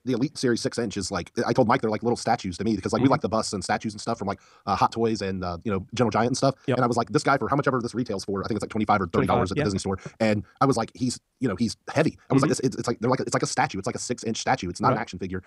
the Elite series six inch is like I told Mike they're like little statues to me because like mm-hmm. we like the busts and statues and stuff from like uh, Hot Toys and uh, you know General Giant and stuff. Yeah. And I was like, this guy for how much ever this retails for? I think it's like twenty five or thirty dollars at the yeah. Disney Store. And I was like, he's you know he's heavy i was mm-hmm. like this it's, it's like they're like a. it's like a statue it's like a six inch statue it's not right. an action figure